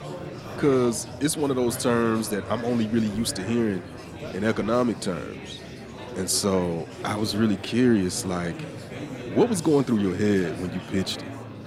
because it's one of those terms that I'm only really used to hearing in economic terms. And so I was really curious like what was going through your head when you pitched it?